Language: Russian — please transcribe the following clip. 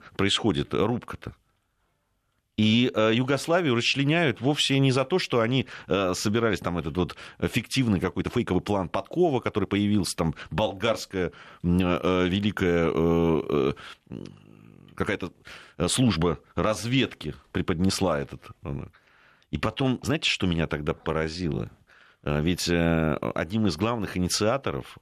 происходит рубка-то, и югославию расчленяют вовсе не за то, что они собирались там этот вот фиктивный какой-то фейковый план подкова, который появился там болгарская э, э, великая э, э, какая-то служба разведки преподнесла этот. И потом, знаете, что меня тогда поразило? Ведь одним из главных инициаторов